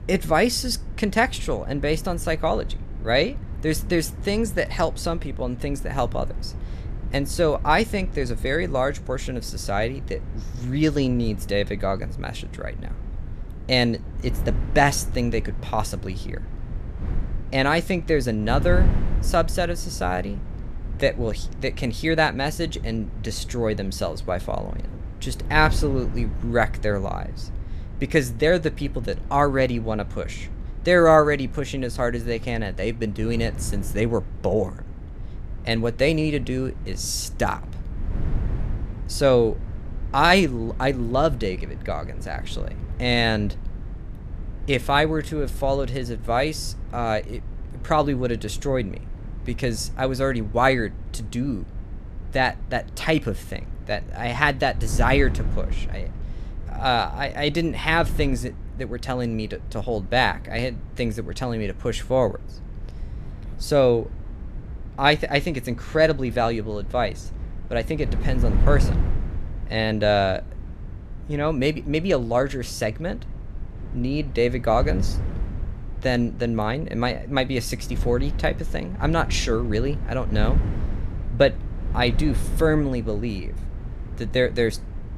advice is contextual and based on psychology right there's there's things that help some people and things that help others and so i think there's a very large portion of society that really needs david goggin's message right now and it's the best thing they could possibly hear and i think there's another subset of society that will that can hear that message and destroy themselves by following it just absolutely wreck their lives because they're the people that already want to push. They're already pushing as hard as they can and they've been doing it since they were born. And what they need to do is stop. So I I love David Goggins actually. And if I were to have followed his advice, uh it probably would have destroyed me because I was already wired to do that that type of thing. That I had that desire to push. I uh, I, I didn't have things that, that were telling me to, to hold back. I had things that were telling me to push forwards. So, I, th- I think it's incredibly valuable advice. But I think it depends on the person, and uh, you know maybe maybe a larger segment need David Goggins than than mine. It might it might be a 60-40 type of thing. I'm not sure really. I don't know, but I do firmly believe that there there's